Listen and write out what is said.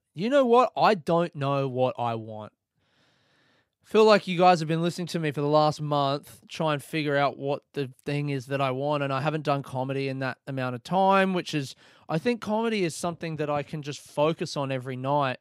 you know what i don't know what i want I feel like you guys have been listening to me for the last month try and figure out what the thing is that i want and i haven't done comedy in that amount of time which is i think comedy is something that i can just focus on every night